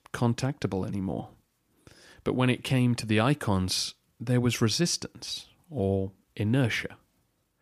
contactable anymore. But when it came to the icons, there was resistance or inertia